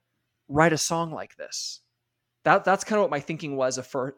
write a song like this? That, that's kind of what my thinking was at, fir-